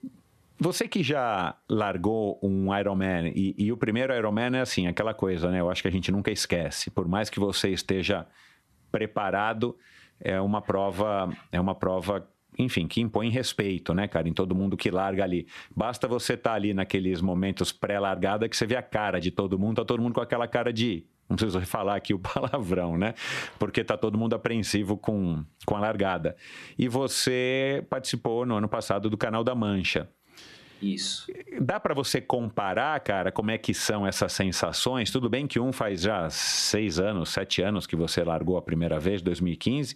você que já largou um Iron Man e, e o primeiro Iron Man é assim aquela coisa né eu acho que a gente nunca esquece por mais que você esteja preparado é uma prova, é uma prova, enfim, que impõe respeito, né, cara, em todo mundo que larga ali. Basta você estar tá ali naqueles momentos pré-largada que você vê a cara de todo mundo, tá todo mundo com aquela cara de. Não preciso falar aqui o palavrão, né? Porque tá todo mundo apreensivo com, com a largada. E você participou no ano passado do canal da Mancha. Isso. Dá para você comparar, cara, como é que são essas sensações? Tudo bem que um faz já seis anos, sete anos que você largou a primeira vez, 2015,